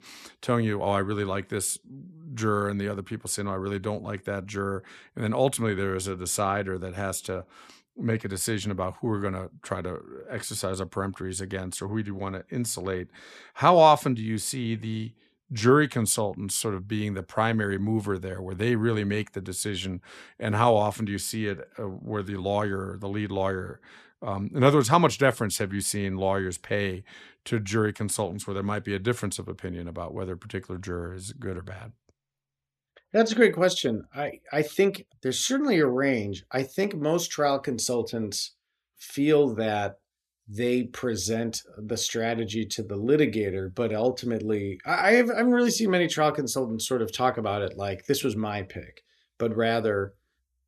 telling you, "Oh, I really like this juror," and the other people say, "No, oh, I really don't like that juror." And then ultimately, there is a decider that has to. Make a decision about who we're going to try to exercise our peremptories against or who we do you want to insulate? How often do you see the jury consultants sort of being the primary mover there where they really make the decision? And how often do you see it where the lawyer, the lead lawyer, um, in other words, how much deference have you seen lawyers pay to jury consultants where there might be a difference of opinion about whether a particular juror is good or bad? That's a great question. I, I think there's certainly a range. I think most trial consultants feel that they present the strategy to the litigator, but ultimately I, I've I've really seen many trial consultants sort of talk about it like this was my pick, but rather